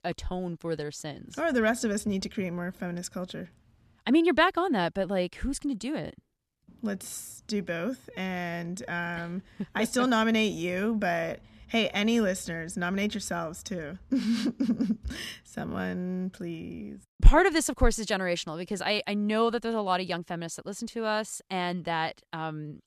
atone for their sins. Or the rest of us need to create more feminist culture. I mean, you're back on that, but like who's going to do it? Let's do both and um I still nominate you, but Hey, any listeners, nominate yourselves too. Someone, please. Part of this, of course, is generational because I, I know that there's a lot of young feminists that listen to us and that, um,